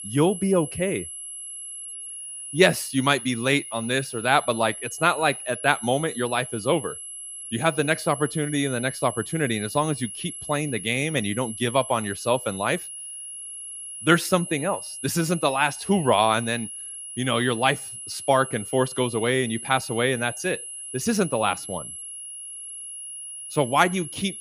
you'll be okay. Yes, you might be late on this or that, but like it's not like at that moment your life is over. You have the next opportunity and the next opportunity. And as long as you keep playing the game and you don't give up on yourself and life, there's something else. This isn't the last hoorah, and then you know, your life spark and force goes away and you pass away, and that's it. This isn't the last one. So why do you keep?